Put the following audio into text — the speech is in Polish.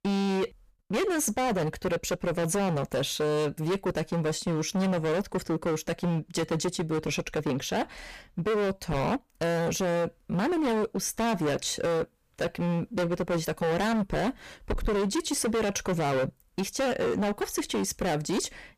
I Jeden z badań, które przeprowadzono też w wieku takim właśnie już nie noworodków, tylko już takim, gdzie te dzieci były troszeczkę większe, było to, że mamy miały ustawiać takim, jakby to powiedzieć, taką rampę, po której dzieci sobie raczkowały. I chcia, naukowcy chcieli sprawdzić,